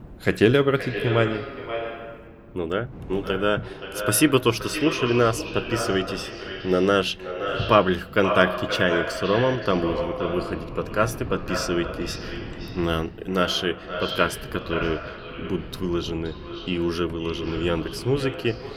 хотели обратить внимание. Ну да, ну тогда спасибо то, что слушали нас. Подписывайтесь на наш паблик ВКонтакте Чайник с Ромом, там будут выходить подкасты. Подписывайтесь на наши подкасты, которые будут выложены и уже выложены в Яндекс музыки